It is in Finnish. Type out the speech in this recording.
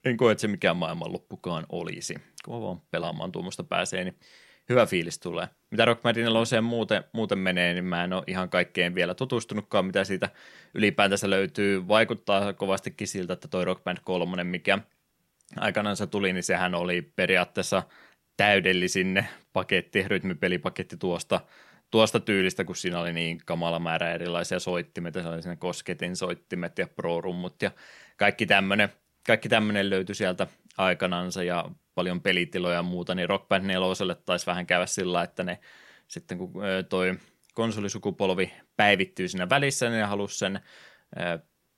en koe, että se mikään maailmanloppukaan olisi. Kun vaan pelaamaan tuommoista pääsee, niin hyvä fiilis tulee. Mitä Rock Bandin muuten, muuten menee, niin mä en ole ihan kaikkeen vielä tutustunutkaan, mitä siitä ylipäätänsä löytyy. Vaikuttaa kovastikin siltä, että toi Rock Band 3, mikä aikanaan se tuli, niin sehän oli periaatteessa täydellisin paketti, rytmipelipaketti tuosta, tuosta tyylistä, kun siinä oli niin kamala määrä erilaisia soittimet, ja se oli siinä kosketin soittimet ja pro-rummut ja kaikki tämmöinen, kaikki tämmöinen löytyi sieltä aikanansa ja paljon pelitiloja ja muuta, niin Rock Band 4 taisi vähän käydä sillä, lailla, että ne sitten kun toi konsolisukupolvi päivittyy siinä välissä, niin ne sen sen